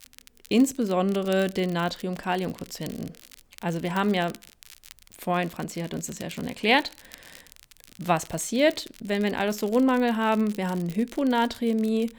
insbesondere den Natrium-Kalium-Quotienten. Also, wir haben ja. Vorhin, Franzi hat uns das ja schon erklärt. Was passiert, wenn wir einen Aldosteronmangel haben? Wir haben eine Hyponatriämie,